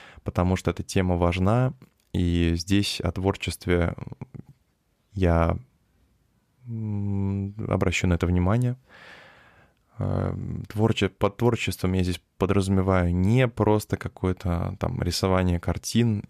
потому что эта тема важна, и здесь о творчестве я обращу на это внимание. Творче... Под творчеством я здесь подразумеваю не просто какое-то там рисование картин